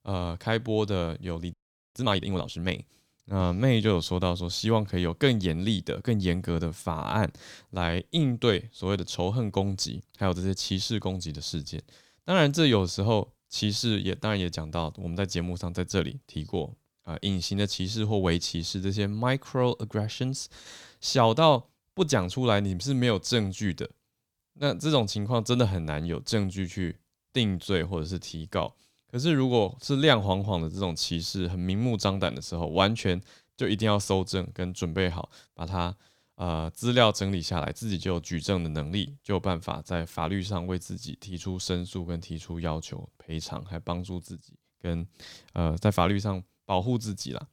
呃开播的有李子蚂蚁的英文老师 May，那 May 就有说到说，希望可以有更严厉的、更严格的法案来应对所谓的仇恨攻击，还有这些歧视攻击的事件。当然，这有时候歧视也当然也讲到，我们在节目上在这里提过啊，隐、呃、形的歧视或微歧视这些 microaggressions，小到不讲出来你是没有证据的。那这种情况真的很难有证据去定罪或者是提告。可是如果是亮晃晃的这种歧视，很明目张胆的时候，完全就一定要搜证跟准备好，把它。呃，资料整理下来，自己就有举证的能力，就有办法在法律上为自己提出申诉跟提出要求赔偿，还帮助自己跟呃，在法律上保护自己